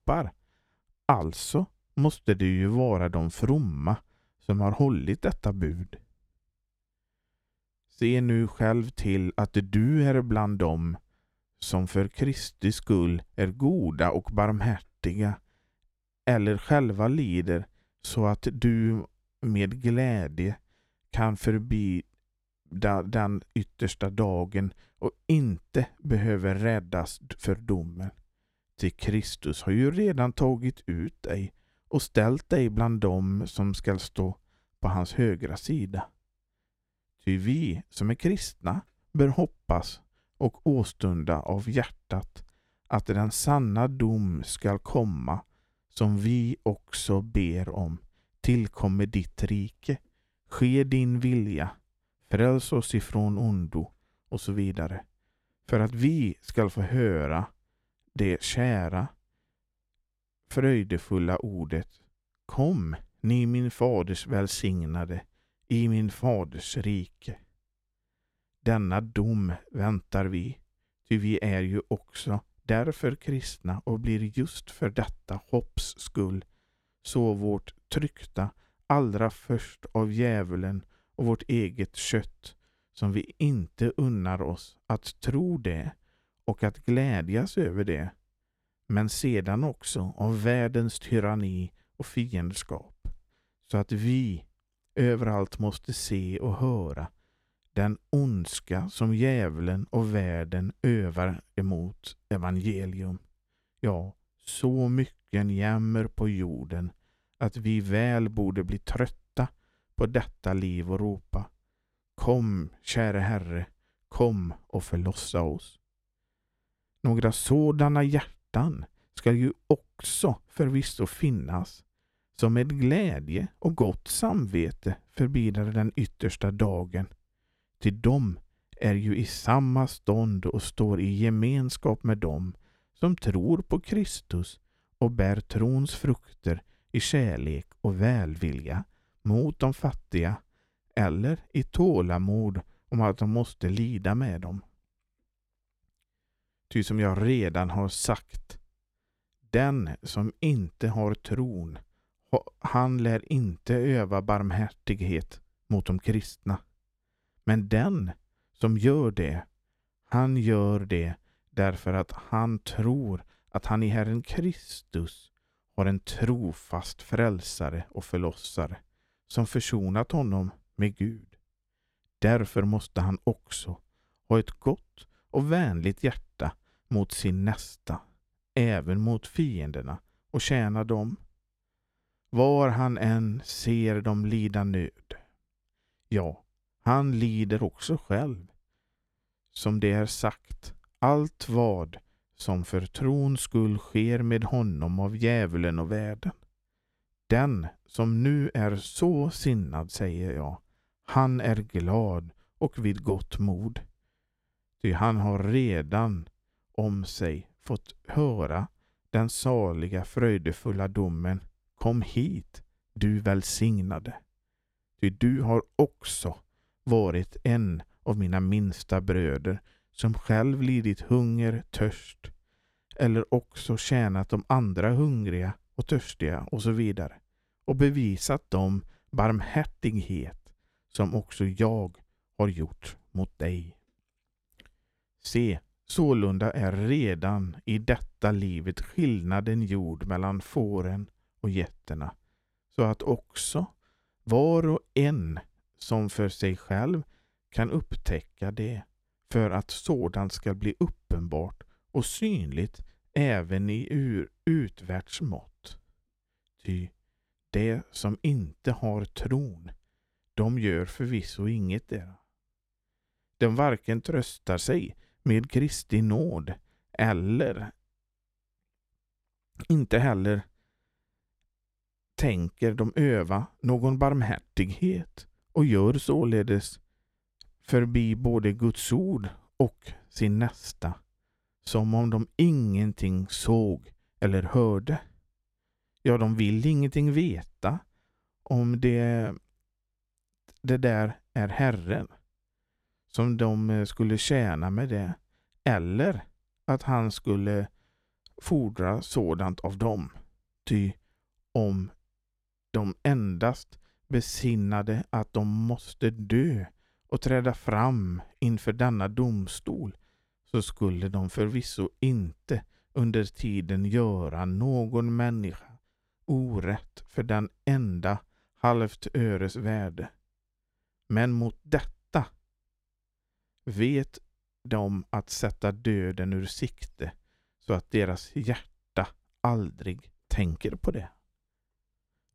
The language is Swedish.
Alltså måste det ju vara de fromma som har hållit detta bud. Se nu själv till att du är bland dem som för Kristi skull är goda och barmhärtiga eller själva lider, så att du med glädje kan förbi den yttersta dagen och inte behöver räddas för domen. Till Kristus har ju redan tagit ut dig och ställt dig bland dem som skall stå på hans högra sida. Ty vi, som är kristna, bör hoppas och åstunda av hjärtat att den sanna dom skall komma som vi också ber om. tillkommer ditt rike. Ske din vilja. Fräls oss ifrån ondo. Och så vidare. För att vi skall få höra det kära, fröjdefulla ordet. Kom, ni min faders välsignade, i min faders rike. Denna dom väntar vi, ty vi är ju också därför kristna och blir just för detta hopps skull så vårt tryckta allra först av djävulen och vårt eget kött, som vi inte unnar oss att tro det och att glädjas över det, men sedan också av världens tyranni och fiendskap, så att vi överallt måste se och höra den ondska som djävulen och världen övar emot evangelium. Ja, så mycket en jämmer på jorden att vi väl borde bli trötta på detta liv och ropa. Kom, kära Herre, kom och förlossa oss. Några sådana hjärtan ska ju också förvisso finnas, som med glädje och gott samvete förbinder den yttersta dagen till dem är ju i samma stånd och står i gemenskap med dem som tror på Kristus och bär trons frukter i kärlek och välvilja mot de fattiga eller i tålamod om att de måste lida med dem. Ty som jag redan har sagt, den som inte har tron, han lär inte öva barmhärtighet mot de kristna. Men den som gör det, han gör det därför att han tror att han i Herren Kristus har en trofast frälsare och förlossare som försonat honom med Gud. Därför måste han också ha ett gott och vänligt hjärta mot sin nästa, även mot fienderna, och tjäna dem. Var han än ser dem lida nöd, ja, han lider också själv, som det är sagt, allt vad som för tron skull sker med honom av djävulen och världen. Den som nu är så sinnad, säger jag, han är glad och vid gott mod. Ty han har redan om sig fått höra den saliga, fröjdefulla domen Kom hit, du välsignade, ty du har också varit en av mina minsta bröder som själv lidit hunger, törst eller också tjänat de andra hungriga och törstiga och så vidare och bevisat dem barmhärtighet som också jag har gjort mot dig. Se, sålunda är redan i detta livet skillnaden jord mellan fåren och getterna, så att också var och en som för sig själv kan upptäcka det, för att sådant ska bli uppenbart och synligt även i ur utvärldsmått. Ty det som inte har tron, de gör förvisso inget där. De varken tröstar sig med Kristi nåd eller inte heller tänker de öva någon barmhärtighet och gör således förbi både Guds ord och sin nästa som om de ingenting såg eller hörde. Ja, de vill ingenting veta om det, det där är Herren som de skulle tjäna med det eller att han skulle fordra sådant av dem. Ty om de endast besinnade att de måste dö och träda fram inför denna domstol så skulle de förvisso inte under tiden göra någon människa orätt för den enda halvt öres värde. Men mot detta vet de att sätta döden ur sikte så att deras hjärta aldrig tänker på det.